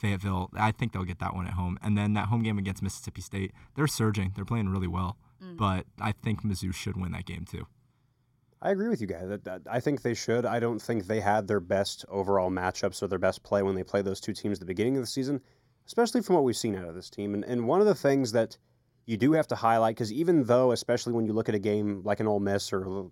I think they'll get that one at home, and then that home game against Mississippi State. They're surging. They're playing really well, mm-hmm. but I think Mizzou should win that game too. I agree with you guys. I think they should. I don't think they had their best overall matchups or their best play when they play those two teams at the beginning of the season, especially from what we've seen out of this team. And one of the things that you do have to highlight, because even though, especially when you look at a game like an Ole Miss or